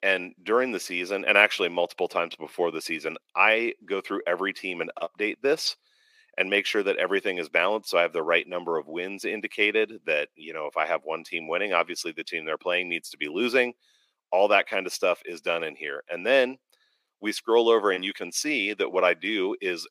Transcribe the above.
and during the season, and actually multiple times before the season, I go through every team and update this and make sure that everything is balanced. So I have the right number of wins indicated that, you know, if I have one team winning, obviously the team they're playing needs to be losing. All that kind of stuff is done in here. And then we scroll over and you can see that what I do is